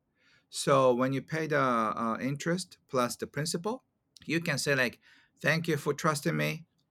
So, when you pay the uh, interest plus the principal, you can say, like, thank you for trusting me.